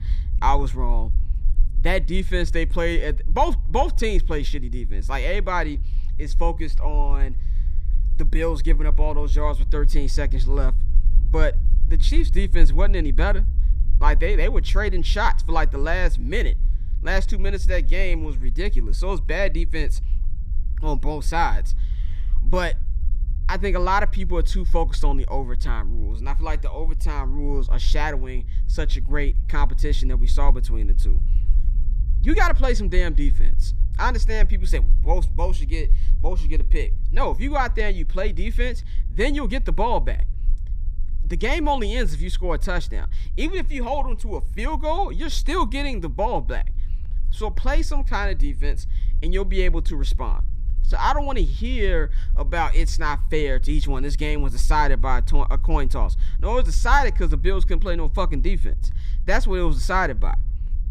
I was wrong. That defense they played at, both both teams play shitty defense. Like everybody is focused on the Bills giving up all those yards with 13 seconds left. But the Chiefs' defense wasn't any better. Like they they were trading shots for like the last minute. Last two minutes of that game was ridiculous. So it was bad defense on both sides. But I think a lot of people are too focused on the overtime rules. And I feel like the overtime rules are shadowing such a great competition that we saw between the two. You got to play some damn defense. I understand people say both, both, should get, both should get a pick. No, if you go out there and you play defense, then you'll get the ball back. The game only ends if you score a touchdown. Even if you hold them to a field goal, you're still getting the ball back. So play some kind of defense and you'll be able to respond. So I don't want to hear about it's not fair to each one. This game was decided by a, to- a coin toss. No, it was decided cuz the Bills couldn't play no fucking defense. That's what it was decided by.